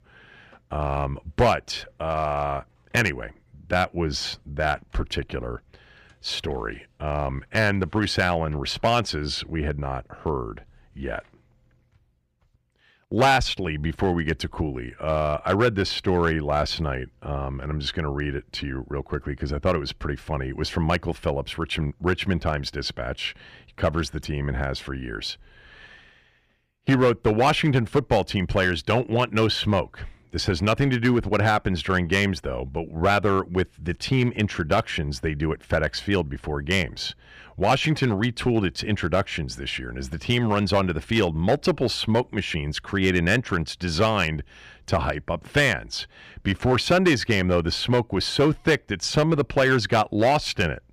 Um, But uh, anyway, that was that particular story. Um, and the Bruce Allen responses we had not heard yet. Lastly, before we get to Cooley, uh, I read this story last night, um, and I'm just going to read it to you real quickly because I thought it was pretty funny. It was from Michael Phillips, Rich- Richmond Times Dispatch. He covers the team and has for years. He wrote The Washington football team players don't want no smoke this has nothing to do with what happens during games though but rather with the team introductions they do at fedex field before games washington retooled its introductions this year and as the team runs onto the field multiple smoke machines create an entrance designed to hype up fans before sunday's game though the smoke was so thick that some of the players got lost in it